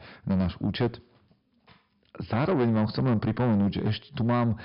na náš účet. Zároveň vám chcem len pripomenúť, že ešte tu mám